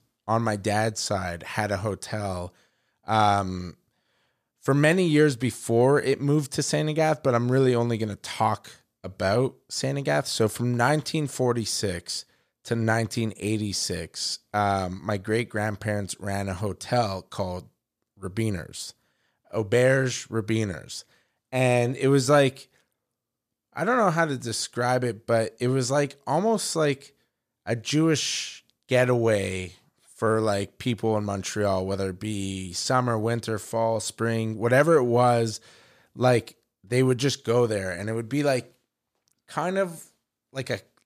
on my dad's side had a hotel um for many years before it moved to sanagath but i'm really only going to talk about sanagath so from 1946 to 1986 um, my great grandparents ran a hotel called rabiners auberge rabiners and it was like i don't know how to describe it but it was like almost like a jewish getaway for like people in montreal whether it be summer winter fall spring whatever it was like they would just go there and it would be like kind of like a